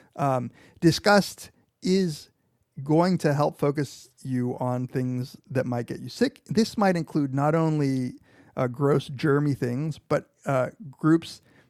Um, disgust is going to help focus you on things that might get you sick. This might include not only uh, gross, germy things, but uh, groups.